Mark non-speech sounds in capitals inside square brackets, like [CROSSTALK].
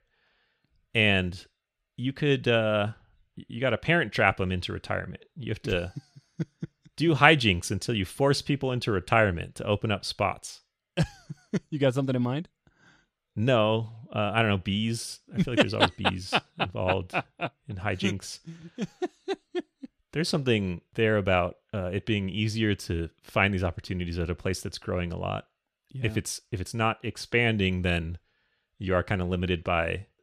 And you could, uh, you got a parent trap them into retirement. You have to [LAUGHS] do hijinks until you force people into retirement to open up spots. [LAUGHS] you got something in mind? No, uh, I don't know, bees. I feel like there's always bees involved in hijinks. [LAUGHS] there's something there about uh, it being easier to find these opportunities at a place that's growing a lot. Yeah. If it's if it's not expanding, then you are kind of limited by